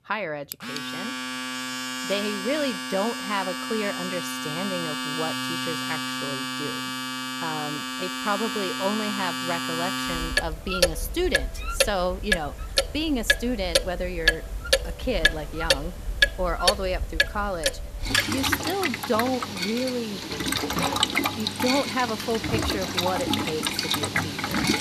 higher education. They really don't have a clear understanding of what teachers actually do. Um, yeah. They probably only have recollection of being a student. So you know, being a student, whether you're a kid like young or all the way up through college, you still don't really. You don't have a full picture of what it takes to be a teacher,